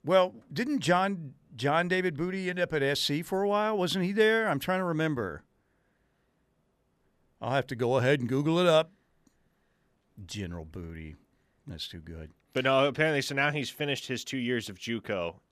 Well, didn't John John David Booty end up at SC for a while? Wasn't he there? I'm trying to remember. I'll have to go ahead and Google it up. General Booty. That's too good. But no, apparently, so now he's finished his two years of JUCO